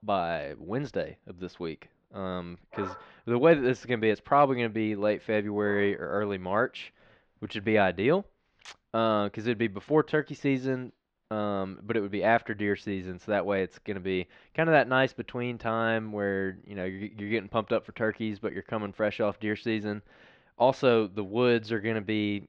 by Wednesday of this week. Because um, the way that this is gonna be, it's probably gonna be late February or early March, which would be ideal, because uh, it'd be before turkey season. Um, but it would be after deer season, so that way it's going to be kind of that nice between time where you know you're, you're getting pumped up for turkeys, but you're coming fresh off deer season. Also, the woods are going to be